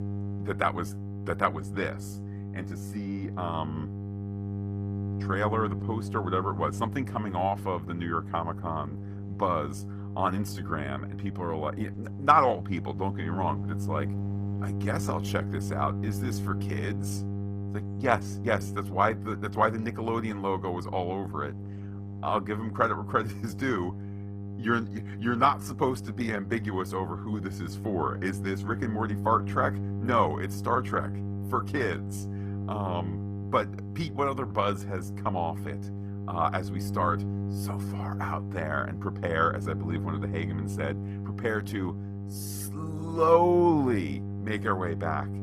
that that was that that was this and to see um trailer the poster whatever it was something coming off of the new york comic-con buzz on instagram and people are like you know, not all people don't get me wrong but it's like I guess I'll check this out. Is this for kids? It's Like, yes, yes. That's why the that's why the Nickelodeon logo was all over it. I'll give them credit where credit is due. You're you're not supposed to be ambiguous over who this is for. Is this Rick and Morty fart trek? No, it's Star Trek for kids. Um, but Pete, what other buzz has come off it uh, as we start so far out there and prepare, as I believe one of the Hagemans said, prepare to. Slowly make our way back